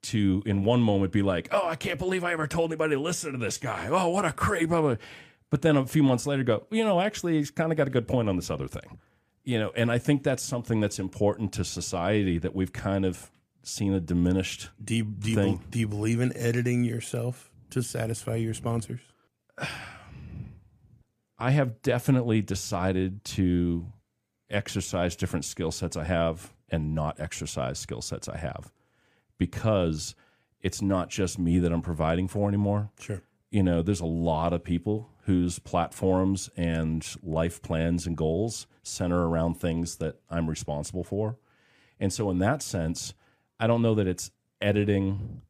to in one moment be like, oh, I can't believe I ever told anybody to listen to this guy. Oh, what a creep. But then a few months later, go, you know, actually, he's kind of got a good point on this other thing. You know, and I think that's something that's important to society that we've kind of seen a diminished. Do you, do you, be, do you believe in editing yourself to satisfy your sponsors? I have definitely decided to exercise different skill sets I have and not exercise skill sets I have. Because it's not just me that I'm providing for anymore. Sure. You know, there's a lot of people whose platforms and life plans and goals center around things that I'm responsible for. And so, in that sense, I don't know that it's editing